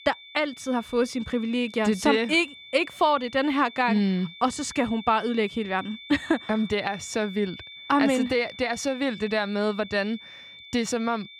der altid har fået sine privilegier. Det som det. Ikke, ikke får det den her gang. Mm. Og så skal hun bare ødelægge hele verden. Jamen, det er så vildt. Amen. Altså, det er, det er så vildt det der med, hvordan det er. Som om